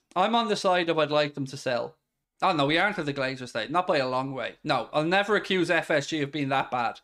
I'm on the side of I'd like them to sell. Oh, no, we aren't in the Glazer state. Not by a long way. No, I'll never accuse FSG of being that bad.